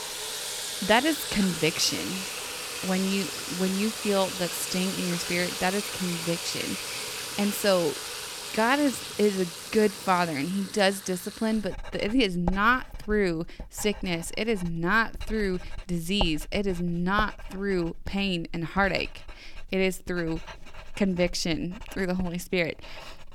That is conviction. When you when you feel that sting in your spirit, that is conviction, and so God is is a good father and He does discipline, but it is not through sickness, it is not through disease, it is not through pain and heartache, it is through conviction through the Holy Spirit,